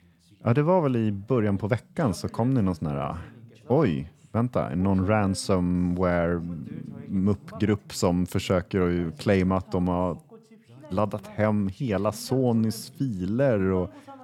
Ja, det var väl i början på veckan, så kom det någon sån här Oj, vänta, någon ransomware mup som försöker att claima att de har laddat hem hela Sonys filer. och